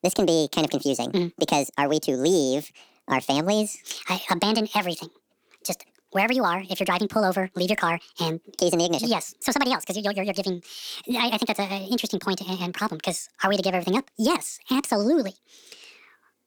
this can be kind of confusing mm. because are we to leave our families? I abandon everything. Just wherever you are, if you're driving, pull over, leave your car and Keys in the ignition. Yes. So somebody else, because you're, you're, you're giving. I, I think that's an interesting point and problem because are we to give everything up? Yes, absolutely.